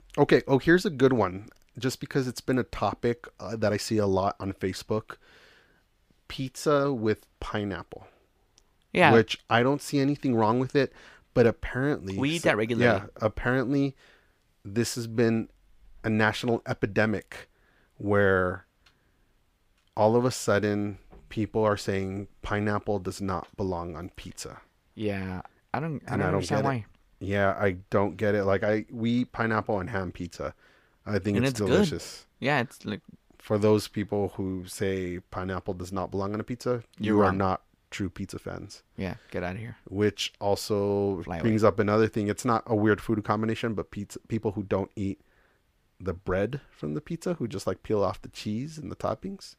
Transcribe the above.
Okay. Oh, here's a good one. Just because it's been a topic uh, that I see a lot on Facebook. Pizza with pineapple. Yeah. Which I don't see anything wrong with it, but apparently we so, eat that regularly. Yeah. Apparently, this has been a national epidemic, where all of a sudden people are saying pineapple does not belong on pizza. Yeah, I don't. I don't, and I don't understand get why. it. Yeah, I don't get it. Like I, we eat pineapple and ham pizza. I think it's, it's delicious. Good. Yeah, it's like for those people who say pineapple does not belong on a pizza, you, you are wrong. not true pizza fans. Yeah, get out of here. Which also Flyway. brings up another thing. It's not a weird food combination, but pizza, people who don't eat the bread from the pizza, who just like peel off the cheese and the toppings.